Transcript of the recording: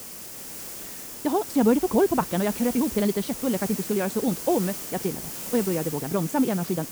Jaha, så jag började få koll på backen och jag kröp ihop till en liten köttbulle för att det inte skulle göra så ont om jag trillade. Och jag började våga bromsa med ena skidan